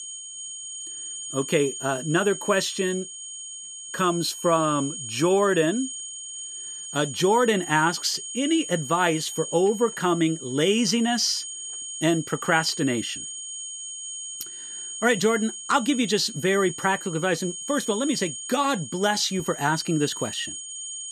Okay, uh, another question. Comes from Jordan. Uh, Jordan asks, any advice for overcoming laziness and procrastination? All right, Jordan, I'll give you just very practical advice. And first of all, let me say, God bless you for asking this question.